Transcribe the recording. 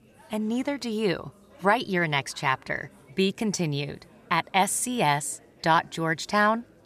and neither do you. Write your next chapter. Be Continued at scs.georgetown.com